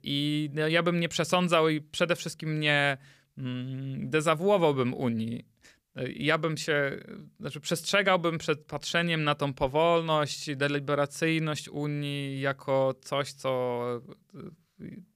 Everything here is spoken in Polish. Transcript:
I ja bym nie przesądzał i przede wszystkim nie dezawuowałbym Unii. Ja bym się, znaczy, przestrzegałbym przed patrzeniem na tą powolność i deliberacyjność Unii, jako coś, co.